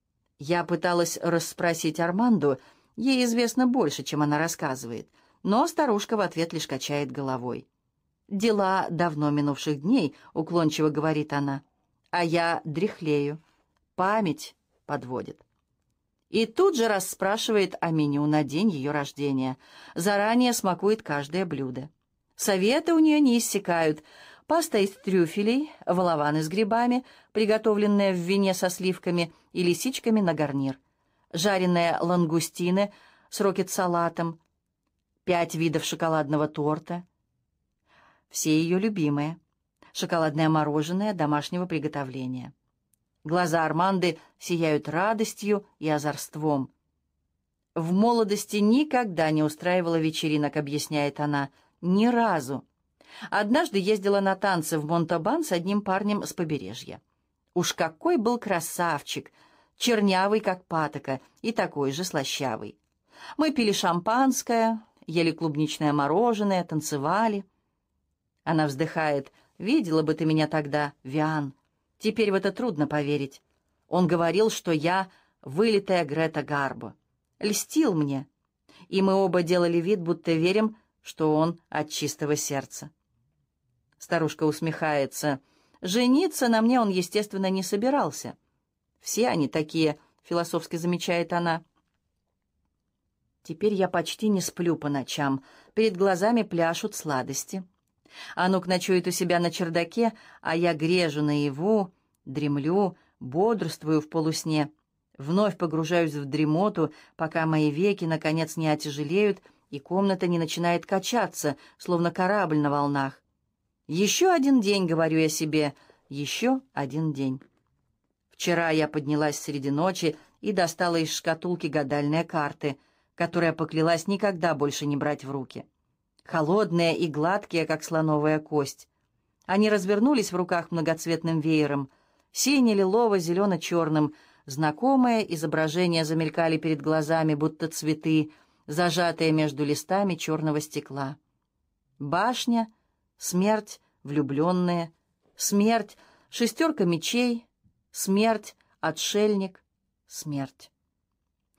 Я пыталась расспросить Арманду, ей известно больше, чем она рассказывает, но старушка в ответ лишь качает головой. Дела давно минувших дней, уклончиво говорит она, а я дряхлею. Память подводит. И тут же расспрашивает о меню на день ее рождения. Заранее смакует каждое блюдо. Советы у нее не иссякают. Паста из трюфелей, валаваны с грибами, приготовленная в вине со сливками и лисичками на гарнир. Жареные лангустины с рокет-салатом. Пять видов шоколадного торта все ее любимые. Шоколадное мороженое домашнего приготовления. Глаза Арманды сияют радостью и озорством. «В молодости никогда не устраивала вечеринок», — объясняет она. «Ни разу. Однажды ездила на танцы в Монтабан с одним парнем с побережья. Уж какой был красавчик! Чернявый, как патока, и такой же слащавый. Мы пили шампанское, ели клубничное мороженое, танцевали». Она вздыхает. «Видела бы ты меня тогда, Виан. Теперь в это трудно поверить. Он говорил, что я вылитая Грета Гарбо. Льстил мне. И мы оба делали вид, будто верим, что он от чистого сердца». Старушка усмехается. «Жениться на мне он, естественно, не собирался. Все они такие», — философски замечает она. «Теперь я почти не сплю по ночам. Перед глазами пляшут сладости». Анук ночует у себя на чердаке, а я грежу на его, дремлю, бодрствую в полусне, вновь погружаюсь в дремоту, пока мои веки, наконец, не отяжелеют, и комната не начинает качаться, словно корабль на волнах. «Еще один день», — говорю я себе, — «еще один день». Вчера я поднялась среди ночи и достала из шкатулки гадальные карты, которая поклялась никогда больше не брать в руки. Холодная и гладкие, как слоновая кость. Они развернулись в руках многоцветным веером, синий, лилово зелено-черным, знакомые изображения замелькали перед глазами, будто цветы, зажатые между листами черного стекла. Башня, смерть, влюбленная, смерть, шестерка мечей, смерть, отшельник,